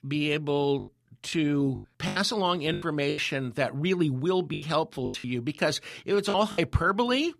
be able to pass along information that really will be helpful to you because if it's all hyperbole,